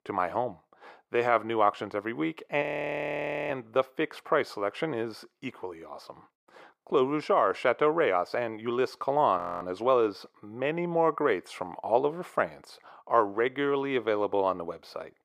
to my home. They have new auctions every week, and the fixed price selection is equally awesome. Claude Rougeard, Chateau Reos, and Ulysse Colon, as well as many more greats from all over France, are regularly available on the website.